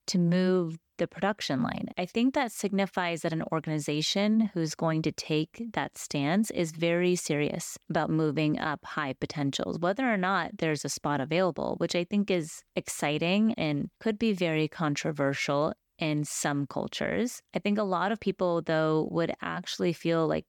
to move the production line. I think that signifies that an organization who's going to take that stance is very serious about moving up high potentials, whether or not there's a spot available, which I think is exciting and could be very controversial. In some cultures, I think a lot of people, though, would actually feel like